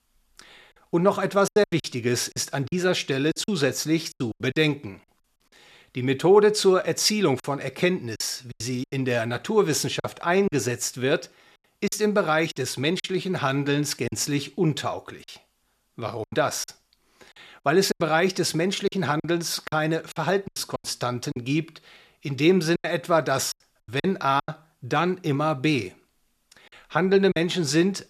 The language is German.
Und noch etwas sehr Wichtiges ist an dieser Stelle zusätzlich zu bedenken. Die Methode zur Erzielung von Erkenntnis, wie sie in der Naturwissenschaft eingesetzt wird, ist im Bereich des menschlichen Handelns gänzlich untauglich. Warum das? Weil es im Bereich des menschlichen Handelns keine Verhaltenskonstanten gibt, in dem Sinne etwa das. Wenn A, dann immer B. Handelnde Menschen sind,